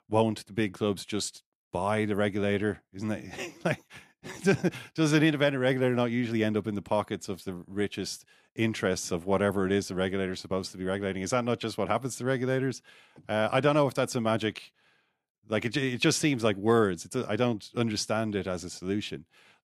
won't the big clubs just buy the regulator isn't it like does, does an independent regulator not usually end up in the pockets of the richest interests of whatever it is the regulator is supposed to be regulating is that not just what happens to regulators uh, I don't know if that's a magic like, it, it just seems like words. It's a, I don't understand it as a solution.